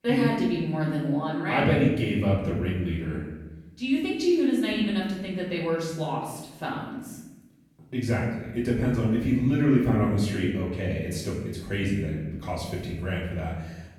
there had to be more than one, right? I bet he gave up the ringleader. Do you think Hoon is naive enough to think that they were just lost phones? Exactly. It depends on if he literally found it on the street. Okay. It's still, it's crazy that it would cost 15 grand for that.